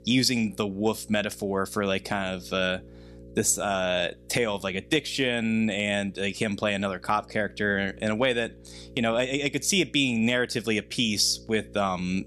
using the wolf metaphor for like kind of uh, this uh, tale of like addiction and uh, him play another cop character in a way that, you know, I, I could see it being narratively a piece with um